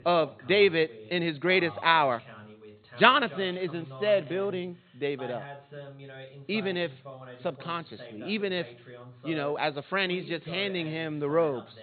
of David in his greatest hour, Jonathan is instead building David up, even if subconsciously, even if, you know, as a friend, he's just handing him the robes.